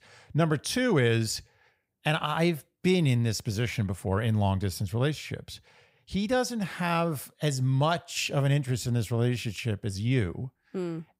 Number 2 is and I've been in this position before in long distance relationships. He doesn't have as much of an interest in this relationship as you. Mm.